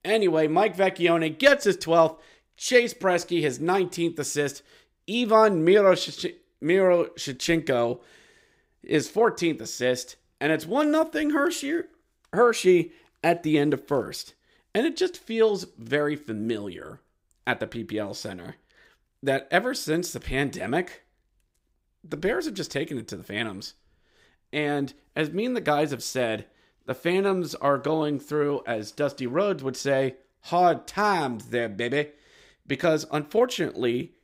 anyway, Mike Vecchione gets his twelfth chase presky, his 19th assist. ivan miroshchenko is 14th assist, and it's 1-0, hershey-, hershey at the end of first. and it just feels very familiar at the ppl center that ever since the pandemic, the bears have just taken it to the phantoms. and as me and the guys have said, the phantoms are going through, as dusty rhodes would say, hard times there, baby. Because unfortunately,